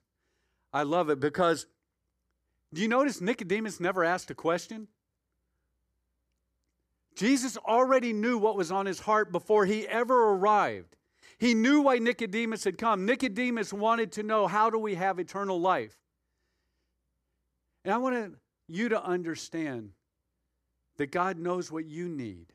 I love it because, do you notice Nicodemus never asked a question? Jesus already knew what was on his heart before he ever arrived. He knew why Nicodemus had come. Nicodemus wanted to know how do we have eternal life? And I want you to understand that God knows what you need